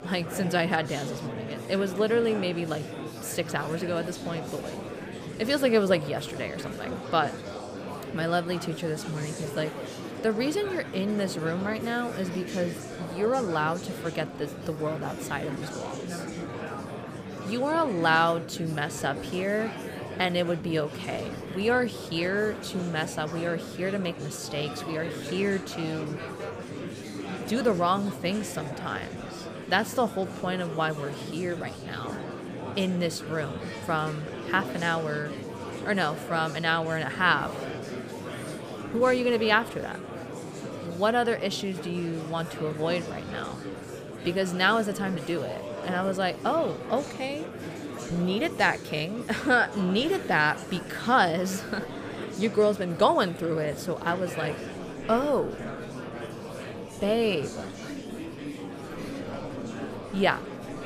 like since i had dance this morning it, it was literally maybe like six hours ago at this point but like it feels like it was like yesterday or something but my lovely teacher this morning he's like the reason you're in this room right now is because you're allowed to forget this, the world outside of these walls. You are allowed to mess up here and it would be okay. We are here to mess up. We are here to make mistakes. We are here to do the wrong things sometimes. That's the whole point of why we're here right now in this room from half an hour or no, from an hour and a half. Who are you going to be after that? What other issues do you want to avoid right now? Because now is the time to do it. And I was like, Oh, okay. Needed that, King. Needed that because you girl's been going through it. So I was like, Oh, babe. Yeah,